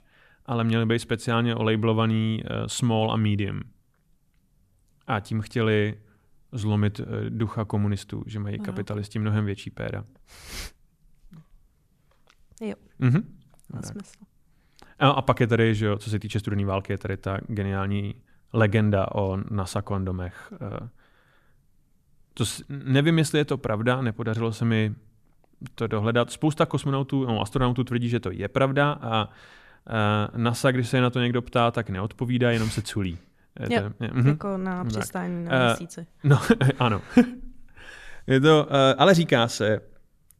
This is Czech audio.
ale měli být speciálně olejblovaný small a medium. A tím chtěli zlomit ducha komunistů, že mají no. kapitalisti mnohem větší péda. Jo, Má mm-hmm. no smysl. A pak je tady, že co se týče studené války, je tady ta geniální legenda o NASA kondomech. To nevím, jestli je to pravda, nepodařilo se mi to dohledat. Spousta kosmonautů, no astronautů tvrdí, že to je pravda a NASA, když se na to někdo ptá, tak neodpovídá, jenom se culí. Je to, jo, je, mm-hmm. jako na přistání na Měsíci. Uh, no, ano. je to, uh, ale říká se,